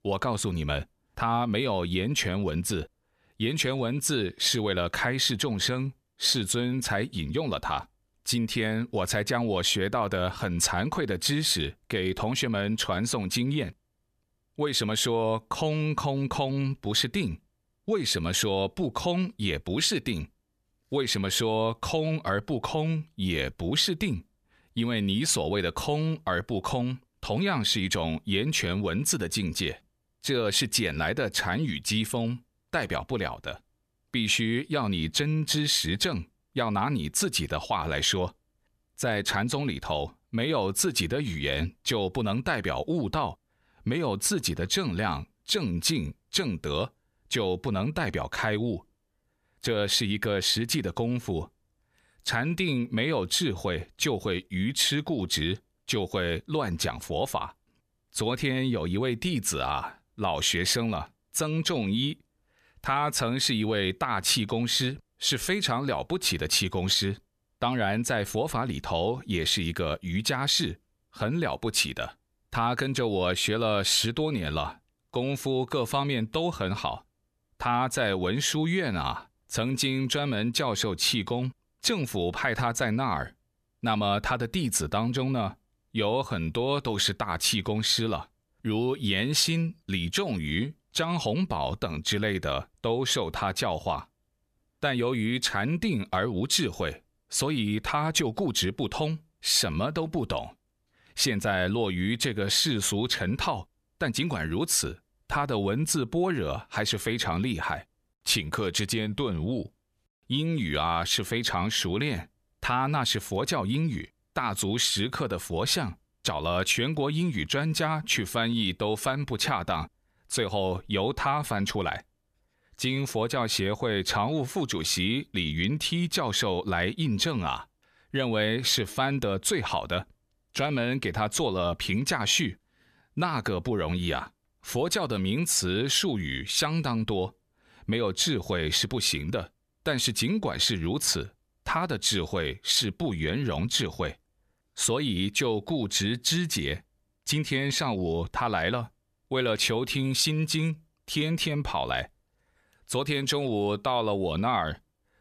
我告诉你们，他没有言诠文字，言诠文字是为了开示众生，世尊才引用了它。今天我才将我学到的很惭愧的知识给同学们传送经验。为什么说空空空不是定？为什么说不空也不是定？为什么说空而不空也不是定？因为你所谓的空而不空，同样是一种言诠文字的境界。这是捡来的禅语讥讽代表不了的，必须要你真知实证，要拿你自己的话来说。在禅宗里头，没有自己的语言就不能代表悟道，没有自己的正量、正静、正德就不能代表开悟。这是一个实际的功夫。禅定没有智慧，就会愚痴固执，就会乱讲佛法。昨天有一位弟子啊。老学生了，曾仲一，他曾是一位大气功师，是非常了不起的气功师。当然，在佛法里头也是一个瑜伽士，很了不起的。他跟着我学了十多年了，功夫各方面都很好。他在文殊院啊，曾经专门教授气功，政府派他在那儿。那么，他的弟子当中呢，有很多都是大气功师了。如严心李仲瑜、张洪宝等之类的，都受他教化，但由于禅定而无智慧，所以他就固执不通，什么都不懂。现在落于这个世俗尘套，但尽管如此，他的文字般若还是非常厉害，顷刻之间顿悟。英语啊是非常熟练，他那是佛教英语，大足石刻的佛像。找了全国英语专家去翻译，都翻不恰当，最后由他翻出来，经佛教协会常务副主席李云梯教授来印证啊，认为是翻得最好的，专门给他做了评价序，那个不容易啊。佛教的名词术语相当多，没有智慧是不行的。但是尽管是如此，他的智慧是不圆融智慧。所以就固执肢节，今天上午他来了，为了求听心经，天天跑来。昨天中午到了我那儿